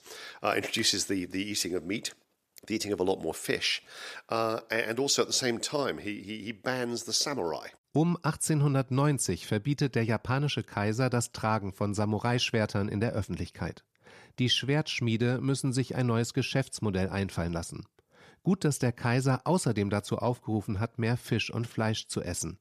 verbietet der japanische Kaiser das Tragen von Samurai-Schwertern in der Öffentlichkeit. Die Schwertschmiede müssen sich ein neues Geschäftsmodell einfallen lassen. gut, dass der Kaiser außerdem dazu aufgerufen hat, mehr Fisch und Fleisch zu essen.